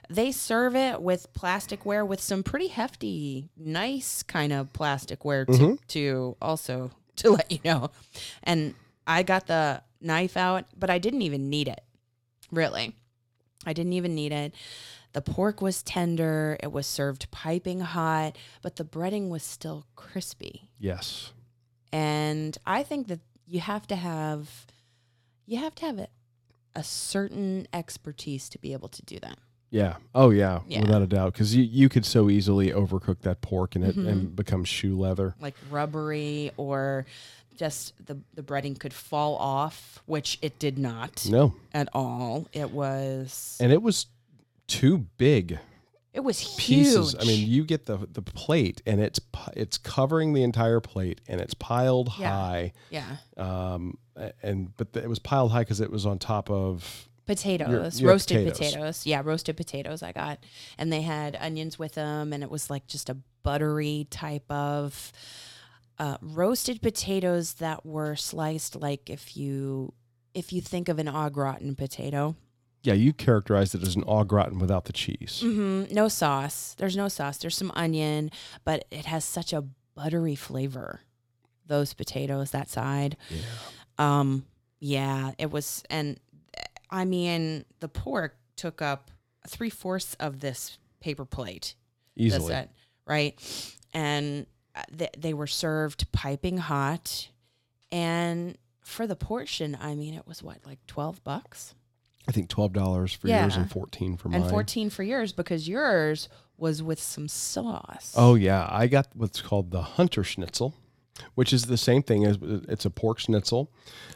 they serve it with plasticware with some pretty hefty nice kind of plasticware to, mm-hmm. to also to let you know and i got the knife out but i didn't even need it really i didn't even need it the pork was tender it was served piping hot but the breading was still crispy yes and i think that you have to have you have to have it, a certain expertise to be able to do that. Yeah. Oh yeah. yeah. Without a doubt. Because you, you could so easily overcook that pork and it mm-hmm. and become shoe leather. Like rubbery or just the the breading could fall off, which it did not. No. At all. It was And it was too big. It was pieces. huge. I mean, you get the the plate, and it's it's covering the entire plate, and it's piled yeah. high. Yeah. Um, and but it was piled high because it was on top of potatoes, your, your roasted potatoes. potatoes. Yeah, roasted potatoes. I got, and they had onions with them, and it was like just a buttery type of uh, roasted potatoes that were sliced like if you if you think of an og rotten potato yeah you characterized it as an au gratin without the cheese hmm no sauce there's no sauce there's some onion but it has such a buttery flavor those potatoes that side yeah, um, yeah it was and i mean the pork took up three-fourths of this paper plate Easily. Set, right and th- they were served piping hot and for the portion i mean it was what like 12 bucks I think twelve dollars for yeah. yours and fourteen for and mine, and fourteen for yours because yours was with some sauce. Oh yeah, I got what's called the hunter schnitzel, which is the same thing as it's a pork schnitzel.